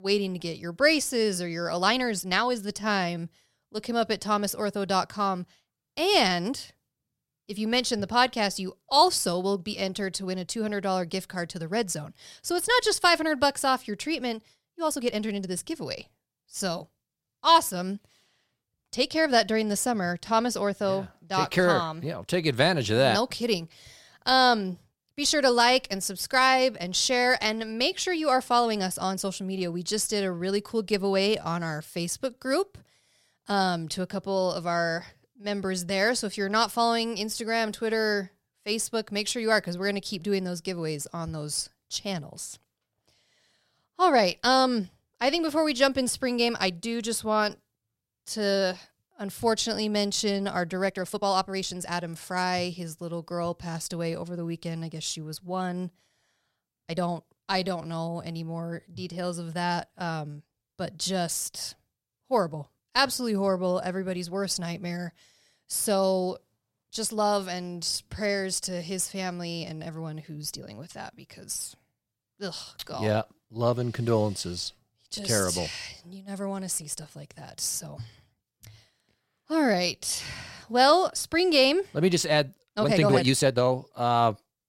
waiting to get your braces or your aligners, now is the time. Look him up at thomasortho.com and if you mention the podcast, you also will be entered to win a $200 gift card to the Red Zone. So it's not just 500 bucks off your treatment, you also get entered into this giveaway. So, awesome. Take care of that during the summer. ThomasOrtho.com. Yeah, take, care of, you know, take advantage of that. No kidding. Um, be sure to like and subscribe and share. And make sure you are following us on social media. We just did a really cool giveaway on our Facebook group um, to a couple of our members there. So, if you're not following Instagram, Twitter, Facebook, make sure you are. Because we're going to keep doing those giveaways on those channels. All right. Um i think before we jump in spring game i do just want to unfortunately mention our director of football operations adam fry his little girl passed away over the weekend i guess she was one i don't i don't know any more details of that um, but just horrible absolutely horrible everybody's worst nightmare so just love and prayers to his family and everyone who's dealing with that because Ugh, God. Yeah, love and condolences. You just, it's terrible. You never want to see stuff like that. So, all right. Well, spring game. Let me just add okay, one thing to ahead. what you said, though. Uh,